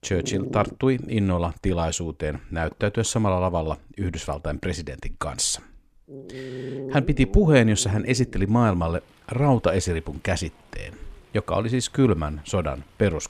Churchill tarttui innolla tilaisuuteen näyttäytyä samalla lavalla Yhdysvaltain presidentin kanssa. Hän piti puheen, jossa hän esitteli maailmalle rautaesiripun käsitteen, joka oli siis kylmän sodan